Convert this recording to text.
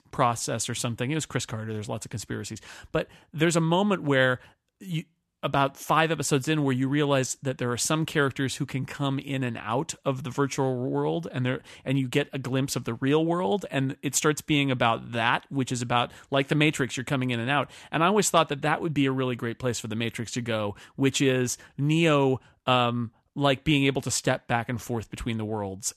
process or something. It was Chris Carter. There's lots of conspiracies. But there's a moment where... you about five episodes in where you realize that there are some characters who can come in and out of the virtual world and there and you get a glimpse of the real world and it starts being about that which is about like the matrix you're coming in and out and i always thought that that would be a really great place for the matrix to go which is neo um like being able to step back and forth between the worlds,